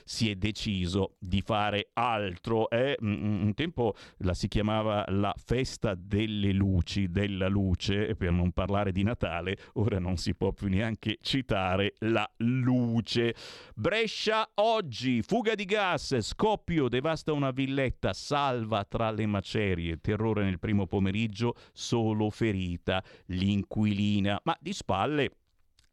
si è deciso di fare altro. Eh? Un tempo la si chiamava la festa delle luci, della luce, e per non parlare di Natale, ora non si può più neanche citare la luce. Brescia oggi, fuga di gas, scoppio, devasta una villetta, salva tra le macerie. Terrore nel primo pomeriggio, solo ferita l'inquilina. Ma di spalle